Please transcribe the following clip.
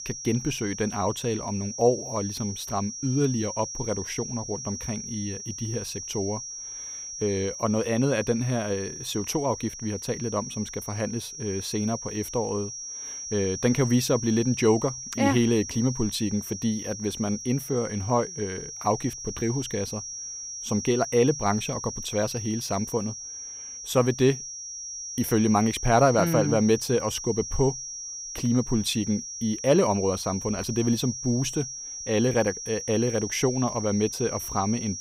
kan genbesøge den aftale om nogle år og ligesom stramme yderligere op på reduktioner rundt omkring i, i de her sektorer. Og noget andet er den her CO2-afgift, vi har talt lidt om, som skal forhandles senere på efteråret. Den kan jo vise sig at blive lidt en joker ja. i hele klimapolitikken, fordi at hvis man indfører en høj afgift på drivhusgasser, som gælder alle brancher og går på tværs af hele samfundet, så vil det ifølge mange eksperter i hvert mm. fald være med til at skubbe på klimapolitikken i alle områder af samfundet. Altså det vil ligesom booste alle reduktioner og være med til at fremme en,